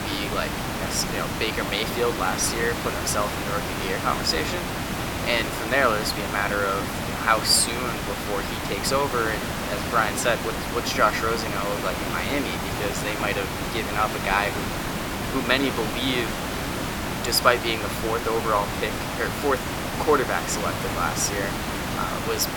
be like, you know, Baker Mayfield last year, put himself in the rookie of the year conversation. And from there, it'll just be a matter of, you know, how soon before he takes over. And as Brian said, what's, what's Josh Rosen going to look like in Miami? Because they might have given up a guy who, who many believe. Despite being the fourth overall pick or fourth quarterback selected last year, uh, was